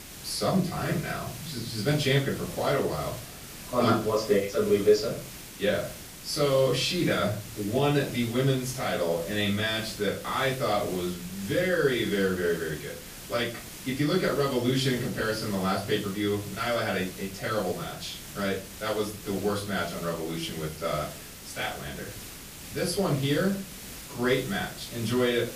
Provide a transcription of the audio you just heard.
some time now, she's, she's been champion for quite a while, hundred plus days, uh, I believe they said. Yeah. So, Sheeta won the women's title in a match that I thought was very, very, very, very good. Like, if you look at Revolution in comparison to the last pay per view, Nyla had a, a terrible match, right? That was the worst match on Revolution with uh, Statlander. This one here, great match. Enjoyed it